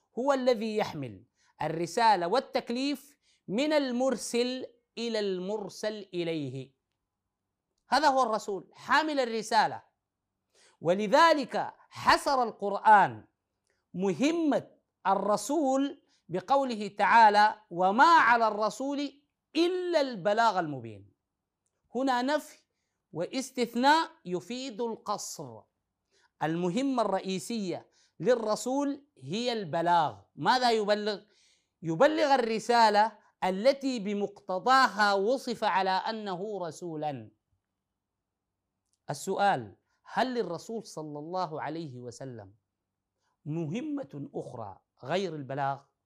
هو الذي يحمل الرساله والتكليف من المرسل الى المرسل اليه. هذا هو الرسول حامل الرساله ولذلك حصر القران مهمه الرسول بقوله تعالى: وما على الرسول الا البلاغ المبين هنا نفي واستثناء يفيد القصر المهمه الرئيسيه للرسول هي البلاغ ماذا يبلغ يبلغ الرساله التي بمقتضاها وصف على انه رسولا السؤال هل للرسول صلى الله عليه وسلم مهمه اخرى غير البلاغ